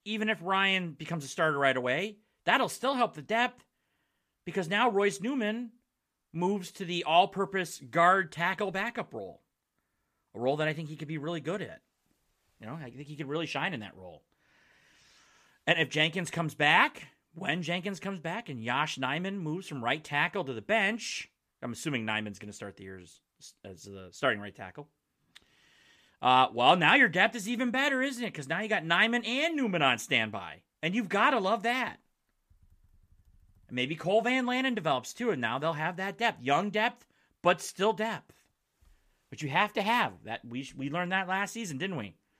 Even if Ryan becomes a starter right away, that'll still help the depth because now Royce Newman moves to the all purpose guard tackle backup role, a role that I think he could be really good at. You know, I think he could really shine in that role. And if Jenkins comes back, when Jenkins comes back and Josh Nyman moves from right tackle to the bench, I'm assuming Nyman's going to start the year as the starting right tackle. Uh, well, now your depth is even better, isn't it? Because now you got Nyman and Newman on standby, and you've got to love that. And maybe Cole Van lanen develops too, and now they'll have that depth—young depth, but still depth—which you have to have. That we sh- we learned that last season, didn't we?